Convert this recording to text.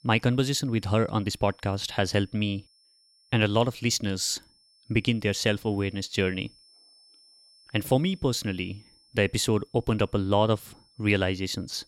My conversation with her on this podcast has helped me and a lot of listeners begin their self awareness journey. And for me personally, the episode opened up a lot of realizations.